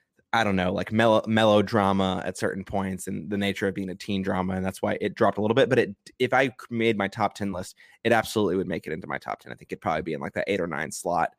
I don't know, like mel- mellow melodrama at certain points, and the nature of being a teen drama, and that's why it dropped a little bit. But it if I made my top ten list, it absolutely would make it into my top ten. I think it'd probably be in like the eight or nine slot.